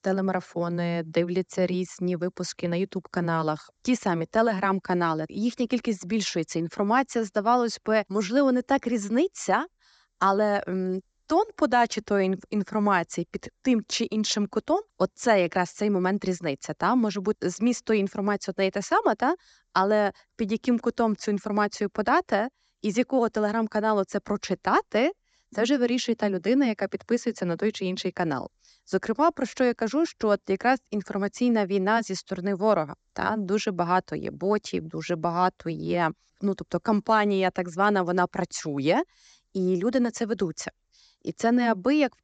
Телемарафони дивляться різні випуски на ютуб-каналах, ті самі телеграм-канали. Їхня кількість збільшується. Інформація, здавалось би, можливо, не так різниця, але тон подачі тої інформації під тим чи іншим кутом от це якраз цей момент різниця. Та? може бути зміст тої інформації одне і та саме, та але під яким кутом цю інформацію подати, і з якого телеграм-каналу це прочитати, це вже вирішує та людина, яка підписується на той чи інший канал. Зокрема, про що я кажу? Що от якраз інформаційна війна зі сторони ворога та дуже багато є ботів, дуже багато є. Ну тобто кампанія, так звана, вона працює і люди на це ведуться. І це неабияк